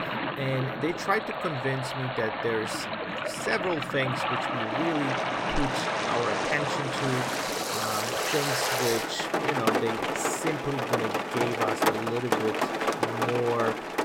and they tried to convince me that there's several things which we really put our attention to um, things which you know they simply gonna gave us a little bit more